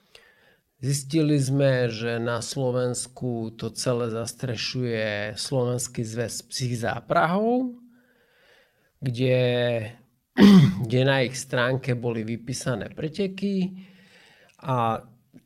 Zistili sme, že na Slovensku to celé zastrešuje Slovenský zväz psích záprahov, kde, kde na ich stránke boli vypísané preteky. A